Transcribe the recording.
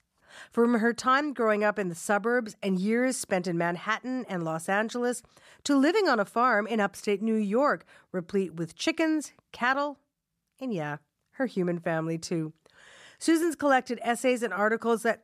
From her time growing up in the suburbs and years spent in Manhattan and Los Angeles to living on a farm in upstate New York, replete with chickens, cattle, and yeah, her human family, too. Susan's collected essays and articles that